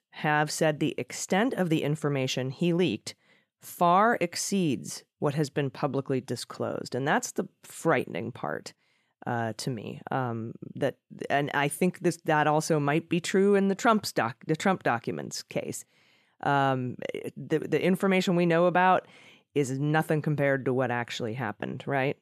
have said the extent of the information he leaked far exceeds what has been publicly disclosed. And that's the frightening part. Uh, to me, um, that and I think this that also might be true in the doc, the Trump documents case. Um, the the information we know about is nothing compared to what actually happened, right?